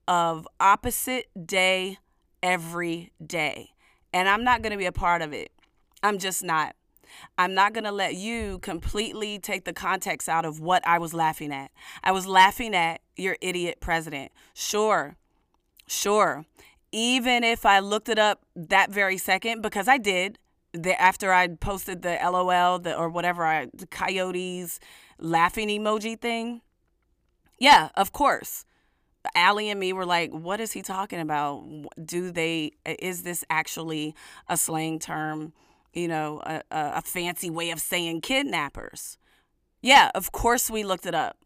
of opposite day every day. And I'm not gonna be a part of it. I'm just not. I'm not gonna let you completely take the context out of what I was laughing at. I was laughing at your idiot president. Sure, sure even if i looked it up that very second because i did the after i'd posted the lol the, or whatever I, the coyotes laughing emoji thing yeah of course Allie and me were like what is he talking about do they is this actually a slang term you know a, a, a fancy way of saying kidnappers yeah of course we looked it up